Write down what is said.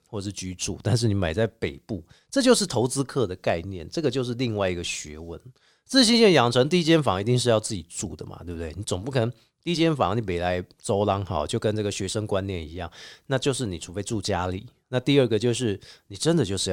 或是居住，但是你买在北部，这就是投资客的概念，这个就是另外一个学问。自信的养成，第一间房一定是要自己住的嘛，对不对？你总不可能第一间房你北来走囊好，就跟这个学生观念一样，那就是你除非住家里。那第二个就是你真的就是